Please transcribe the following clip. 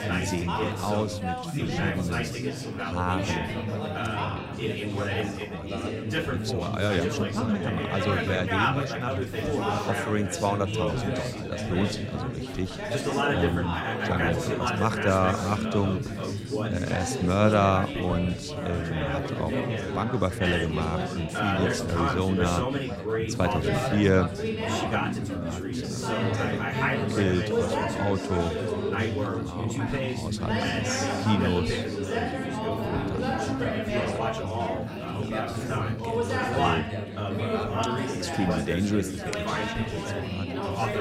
wie sehen die aus mit verschiedenen Haaren. Um, und kann man auch mal sehen, hier gibt es sogar, ja die haben schon ein paar mehr, mehr. Also wer den hier schnappt, Offering 200.000 Dollar, das lohnt sich also richtig. Um, was macht er? Achtung, er ist Mörder und um, hat auch Banküberfälle gemacht in Phoenix, Arizona. In 2004 um, hat um, jemanden gekillt aus dem Auto, uh, außerhalb eines Kinos und dann äh, ist er dann auch äh, ja, geflohen mit Geld also extremely dangerous deswegen kriegt man wahrscheinlich auch